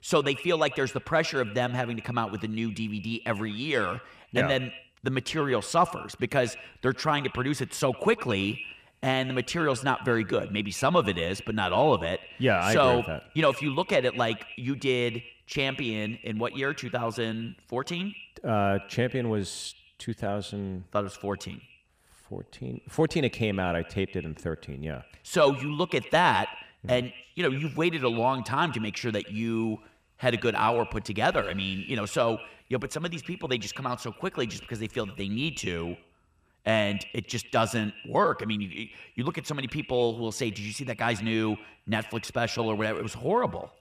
so they feel like there's the pressure of them having to come out with a new dvd every year and yeah. then the material suffers because they're trying to produce it so quickly and the material's not very good maybe some of it is but not all of it yeah so I agree with that. you know if you look at it like you did champion in what year 2014 uh champion was 2000 I thought it was 14 14 14 it came out i taped it in 13 yeah so you look at that mm-hmm. and you know you've waited a long time to make sure that you had a good hour put together i mean you know so you know, but some of these people they just come out so quickly just because they feel that they need to and it just doesn't work. I mean, you, you look at so many people who will say, did you see that guy's new Netflix special or whatever? It was horrible.